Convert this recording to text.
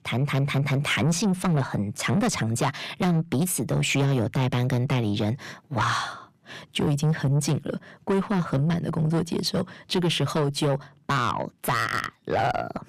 谈谈谈谈,谈性放了很长的长假，让彼此都需要有代班跟代理人。哇！就已经很紧了，规划很满的工作节奏，这个时候就爆炸